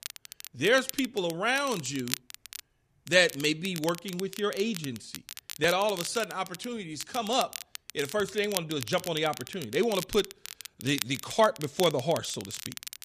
there's people around you that may be working with your agency that all of a sudden opportunities come up. And the first thing they want to do is jump on the opportunity. They want to put the the cart before the horse, so to speak.